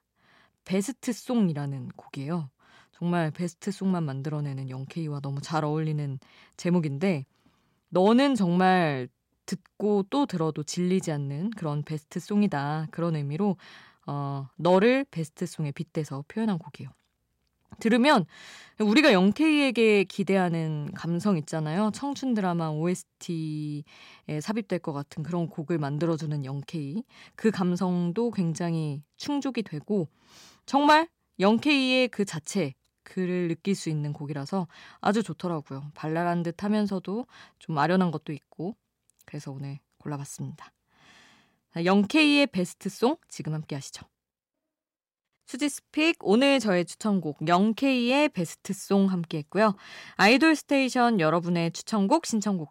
베스트송이라는 곡이에요. 정말 베스트송만 만들어내는 0K와 너무 잘 어울리는 제목인데 너는 정말 듣고 또 들어도 질리지 않는 그런 베스트 송이다 그런 의미로 어, 너를 베스트 송에 빗대서 표현한 곡이에요. 들으면 우리가 영케이에게 기대하는 감성 있잖아요. 청춘 드라마 OST에 삽입될 것 같은 그런 곡을 만들어 주는 영케이 그 감성도 굉장히 충족이 되고 정말 영케이의 그 자체 그를 느낄 수 있는 곡이라서 아주 좋더라고요. 발랄한 듯하면서도 좀 아련한 것도 있고. 그래서 오늘 골라봤습니다. 영케이의 베스트송 지금 함께 하시죠. 수지스픽 오늘 저의 추천곡 영케이의 베스트송 함께 했고요. 아이돌스테이션 여러분의 추천곡